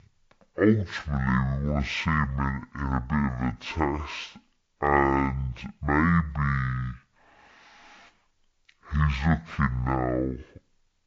ultimately we want to see him in, in a bit of a test and maybe he's looking now